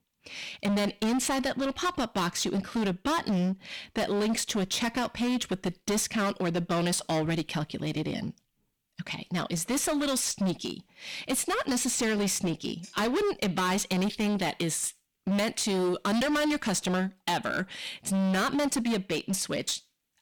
And then inside that little pop up box, you include a button that links to a checkout page with the discount or the bonus already calculated in. OK Now is this a little sneaky? It's not necessarily sneaky. I wouldn't advise anything that is meant to undermine your customer ever. It's not meant to be a bait and switch.